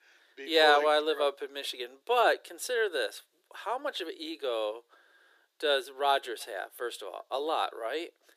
be. Yeah, well, through. I live up in Michigan. But consider this how much of an ego does Rodgers have, first of all? A lot, right?